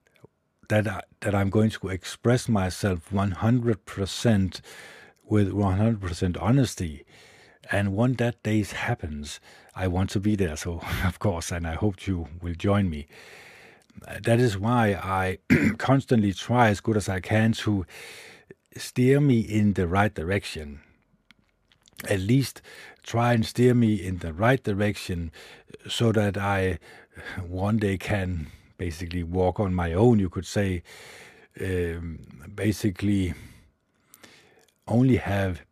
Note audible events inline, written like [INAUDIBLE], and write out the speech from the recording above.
That, I, that I'm going to express myself 100% with 100% honesty. And when that day happens, I want to be there. So, of course, and I hope you will join me. That is why I [CLEARS THROAT] constantly try as good as I can to steer me in the right direction. At least try and steer me in the right direction so that I one day can. Basically, walk on my own, you could say. Um, basically, only have